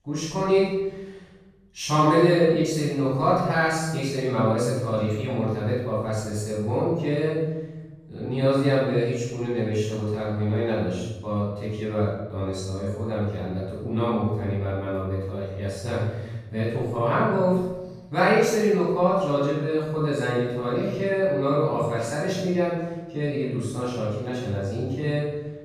گوش کنید شامل یک سری نکات هست یک سری مباحث تاریخی مرتبط با فصل سوم که نیازی هم به هیچ گونه نوشته و طرح و نداشت با تکیه بر دانسته های خودم که البته اونا مبتنی بر منابع تاریخی هستن بهتون خواهم گفت و یک سری نکات راجع به خود زنگ تاریخ که اونا رو آخر سرش میگم که دیگه دوستان شاکی نشن از